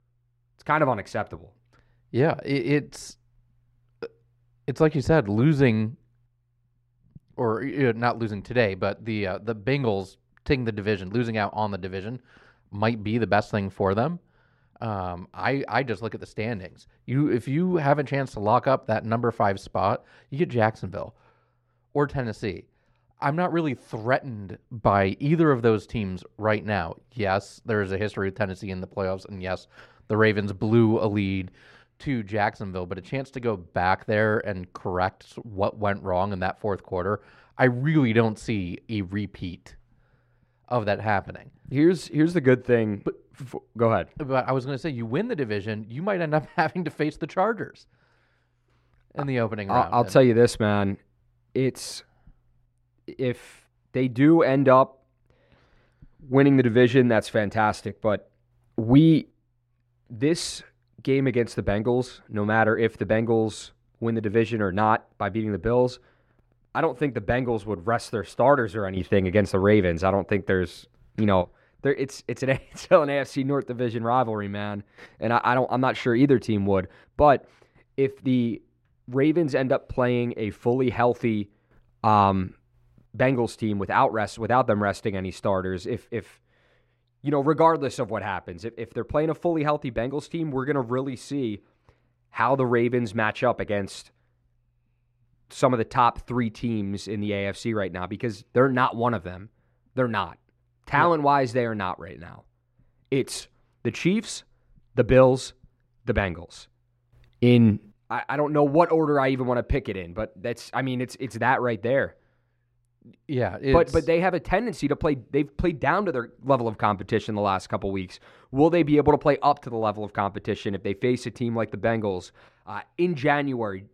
It's kind of unacceptable. Yeah, it's, it's like you said, losing or not losing today, but the uh, the Bengals taking the division, losing out on the division, might be the best thing for them. Um, I I just look at the standings. You, if you have a chance to lock up that number five spot, you get Jacksonville or Tennessee. I'm not really threatened by either of those teams right now. Yes, there is a history of Tennessee in the playoffs, and yes the ravens blew a lead to jacksonville but a chance to go back there and correct what went wrong in that fourth quarter i really don't see a repeat of that happening here's here's the good thing but, for, go ahead but i was going to say you win the division you might end up having to face the chargers in the opening round i'll, I'll tell you this man It's if they do end up winning the division that's fantastic but we this game against the Bengals, no matter if the Bengals win the division or not by beating the Bills, I don't think the Bengals would rest their starters or anything against the Ravens. I don't think there's you know, there it's it's an and AFC North Division rivalry, man. And I, I don't I'm not sure either team would. But if the Ravens end up playing a fully healthy um Bengals team without rest without them resting any starters, if if you know regardless of what happens if, if they're playing a fully healthy bengals team we're going to really see how the ravens match up against some of the top three teams in the afc right now because they're not one of them they're not talent wise they are not right now it's the chiefs the bills the bengals in i, I don't know what order i even want to pick it in but that's i mean it's it's that right there yeah, it's... but but they have a tendency to play. They've played down to their level of competition the last couple of weeks. Will they be able to play up to the level of competition if they face a team like the Bengals uh, in January?